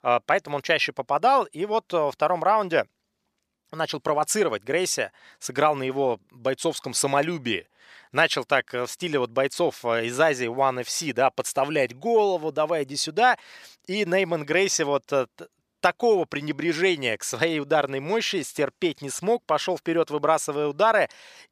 поэтому он чаще попадал. И вот uh, во втором раунде он начал провоцировать Грейси, сыграл на его бойцовском самолюбии начал так в стиле вот бойцов из Азии One FC, да, подставлять голову, давай иди сюда. И Нейман Грейси вот такого пренебрежения к своей ударной мощи стерпеть не смог. Пошел вперед, выбрасывая удары